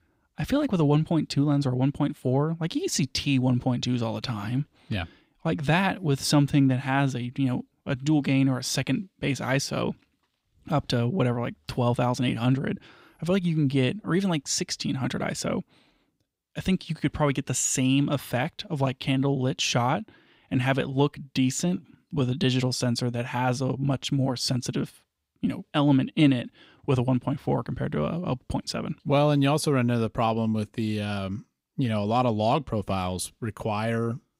I feel like with a 1.2 lens or a 1.4, like you can see T 1.2s all the time. Yeah, like that with something that has a you know a dual gain or a second base ISO up to whatever, like twelve thousand eight hundred. I feel like you can get, or even like sixteen hundred ISO i think you could probably get the same effect of like candle lit shot and have it look decent with a digital sensor that has a much more sensitive you know element in it with a 1.4 compared to a, a 0.7 well and you also run into the problem with the um you know a lot of log profiles require